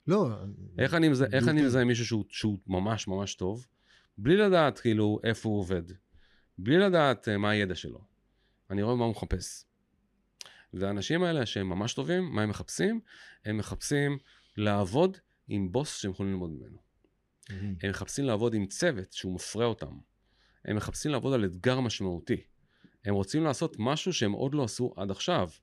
לא. איך אני, אני, מזהה, דיו- איך דיו- אני מזהה מישהו שהוא, שהוא ממש ממש טוב, בלי לדעת כאילו איפה הוא עובד. בלי לדעת מה הידע שלו, אני רואה מה הוא מחפש. והאנשים האלה שהם ממש טובים, מה הם מחפשים? הם מחפשים לעבוד עם בוס שהם יכולים ללמוד ממנו. Mm-hmm. הם מחפשים לעבוד עם צוות שהוא מפרה אותם. הם מחפשים לעבוד על אתגר משמעותי. הם רוצים לעשות משהו שהם עוד לא עשו עד עכשיו.